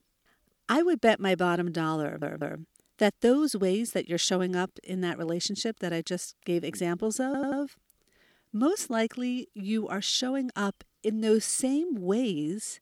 I would bet my bottom dollar that those ways that you're showing up in that relationship that I just gave examples of, most likely you are showing up in those same ways